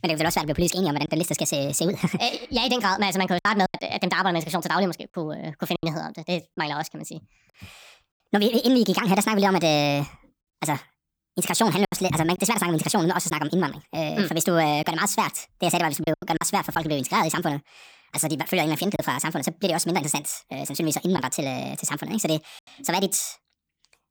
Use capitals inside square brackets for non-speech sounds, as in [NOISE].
Men det er jo også svært at blive politisk enig om, hvordan den, den liste skal se, se ud. [LAUGHS] øh, ja, i den grad. Men altså, man kan jo starte med, at, at dem, der arbejder med integration til daglig, måske kunne, kunne finde enighed om det. Det mangler også, kan man sige. Når vi, inden vi gik i gang her, der snakkede vi lidt om, at... Øh Altså, integration handler jo også lidt. Altså, man, det er svært at snakke om integration uden også at snakke om indvandring. Øh, mm. For hvis du øh, gør det meget svært, det jeg sagde, det var, hvis du blev, gør det meget svært for at folk at blive integreret i samfundet, altså de følger en eller anden fjendtlighed fra samfundet, så bliver det jo også mindre interessant øh, sandsynligvis at indvandre til, øh, til samfundet. Ikke? Så, det, så hvad er dit...